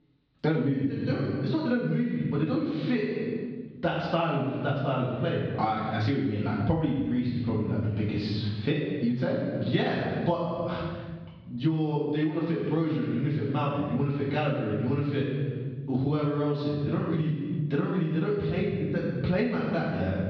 They don't move they, you. They don't it's not they don't move me, but they don't fit that style of that style of play. I, I see what you mean. Like probably Reese is probably like the biggest fit. You'd say? Yeah. But you're do you wanna fit Brozier and you wanna fit Mountain, you wanna fit Gallagher in, you wanna fit whoever else in. They don't really they don't really they don't play they, playing like that, yeah,